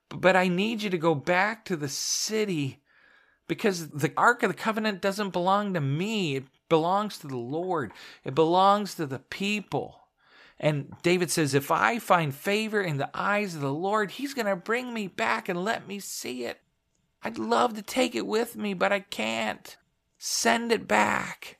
But I need you to go back to the city because the Ark of the Covenant doesn't belong to me. It belongs to the Lord, it belongs to the people. And David says, If I find favor in the eyes of the Lord, He's going to bring me back and let me see it. I'd love to take it with me, but I can't send it back.